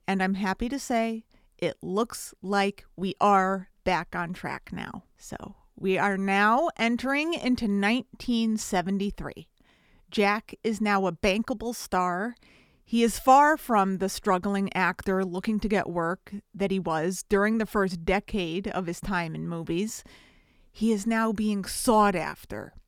And I'm happy to say it looks like we are back on track now. So. We are now entering into 1973. Jack is now a bankable star. He is far from the struggling actor looking to get work that he was during the first decade of his time in movies. He is now being sought after.